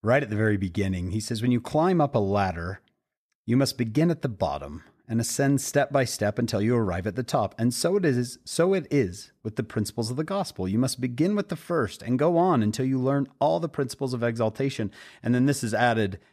right at the very beginning. He says When you climb up a ladder, you must begin at the bottom and ascend step by step until you arrive at the top and so it is so it is with the principles of the gospel you must begin with the first and go on until you learn all the principles of exaltation and then this is added